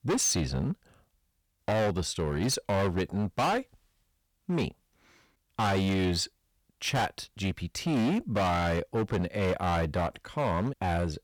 This season, all the stories are written by me. I use ChatGPT by OpenAI.com as